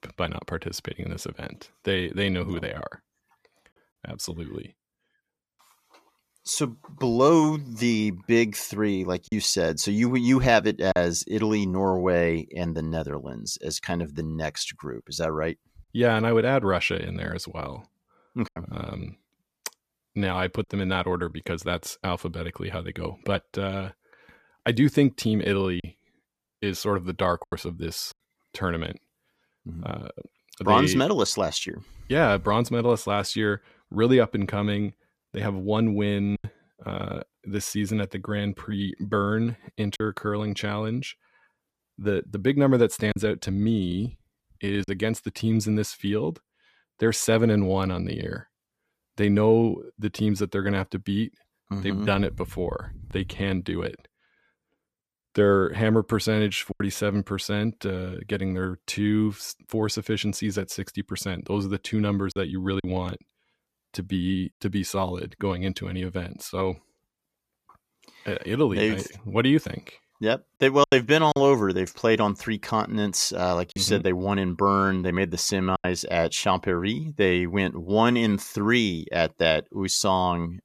by not participating in this event. They they know who they are. Absolutely. So below the big three, like you said, so you you have it as Italy, Norway, and the Netherlands as kind of the next group. Is that right? Yeah, and I would add Russia in there as well. Okay. Um, now I put them in that order because that's alphabetically how they go. But uh, I do think Team Italy is sort of the dark horse of this tournament. Mm-hmm. Uh, bronze medalist last year. Yeah, bronze medalist last year. Really up and coming. They have one win uh, this season at the Grand Prix Burn Inter Curling Challenge. The The big number that stands out to me is against the teams in this field, they're 7 and 1 on the year. They know the teams that they're going to have to beat. Mm-hmm. They've done it before, they can do it. Their hammer percentage 47%, uh, getting their two force efficiencies at 60%. Those are the two numbers that you really want. To be, to be solid going into any event. So uh, Italy. I, what do you think? Yep. They well, they've been all over. They've played on three continents. Uh, like you mm-hmm. said, they won in Bern. They made the semis at Champai. They went one in three at that Usong uh